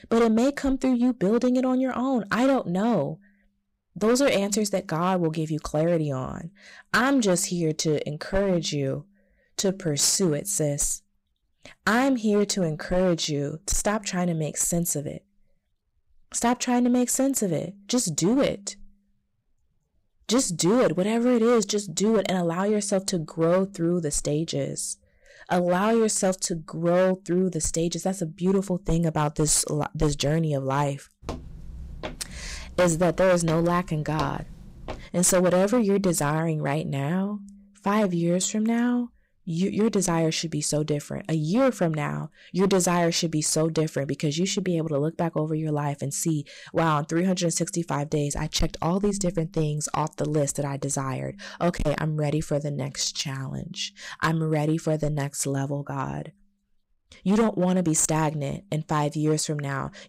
but it may come through you building it on your own. I don't know. Those are answers that God will give you clarity on i'm just here to encourage you to pursue it sis i'm here to encourage you to stop trying to make sense of it stop trying to make sense of it just do it just do it whatever it is just do it and allow yourself to grow through the stages allow yourself to grow through the stages that's a beautiful thing about this, this journey of life is that there is no lack in god. And so, whatever you're desiring right now, five years from now, you, your desire should be so different. A year from now, your desire should be so different because you should be able to look back over your life and see wow, in 365 days, I checked all these different things off the list that I desired. Okay, I'm ready for the next challenge, I'm ready for the next level, God. You don't want to be stagnant and five years from now,